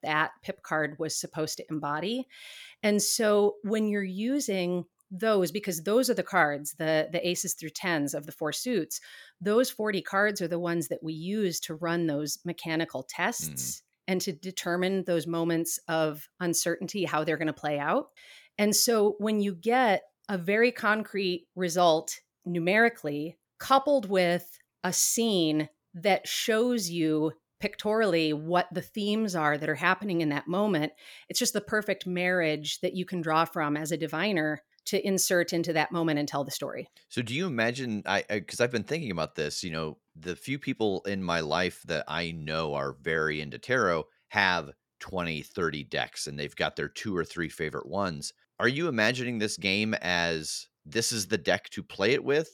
that pip card was supposed to embody. And so when you're using those, because those are the cards, the, the aces through tens of the four suits, those 40 cards are the ones that we use to run those mechanical tests mm-hmm. and to determine those moments of uncertainty, how they're going to play out. And so, when you get a very concrete result numerically, coupled with a scene that shows you pictorially what the themes are that are happening in that moment, it's just the perfect marriage that you can draw from as a diviner. To insert into that moment and tell the story. So, do you imagine? I, because I've been thinking about this, you know, the few people in my life that I know are very into tarot have 20, 30 decks and they've got their two or three favorite ones. Are you imagining this game as this is the deck to play it with,